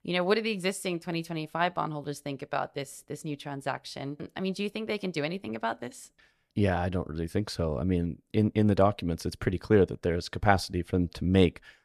you know, what do the existing 2025 bondholders think about this this new transaction? I mean, do you think they can do anything about this? Yeah, I don't really think so. I mean, in, in the documents, it's pretty clear that there is capacity for them to make